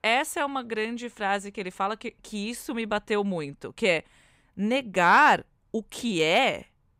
essa é uma grande frase que ele fala, que, que isso me bateu muito. Que é negar o que é,